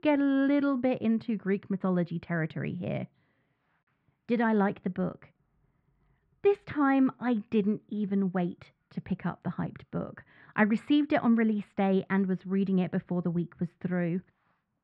get a little bit into greek mythology territory here did i like the book this time i didn't even wait to pick up the hyped book i received it on release day and was reading it before the week was through